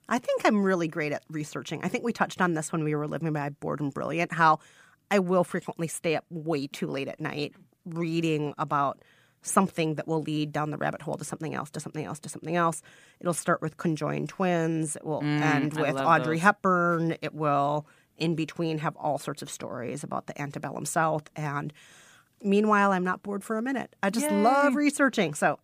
I think I'm really great at researching. I think we touched on this when we were living by Bored and Brilliant how I will frequently stay up way too late at night reading about something that will lead down the rabbit hole to something else, to something else, to something else. It'll start with conjoined twins, it will mm, end with Audrey those. Hepburn, it will, in between, have all sorts of stories about the antebellum South and. Meanwhile, I'm not bored for a minute. I just love researching, so